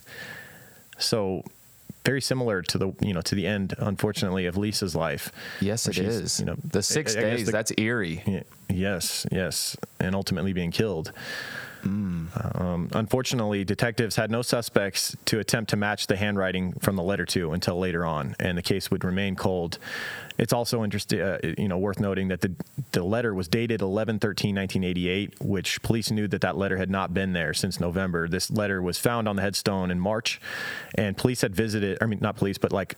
so very similar to the you know to the end unfortunately of lisa's life yes it is you know the six I, I days the, that's eerie yes yes and ultimately being killed Mm. Um unfortunately detectives had no suspects to attempt to match the handwriting from the letter to until later on and the case would remain cold It's also interesting uh, you know worth noting that the the letter was dated 11/13/1988 which police knew that that letter had not been there since November this letter was found on the headstone in March and police had visited I mean not police but like